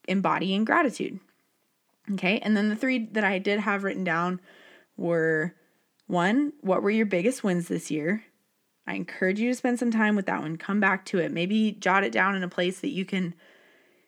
embodying gratitude okay and then the three that i did have written down were one what were your biggest wins this year i encourage you to spend some time with that one come back to it maybe jot it down in a place that you can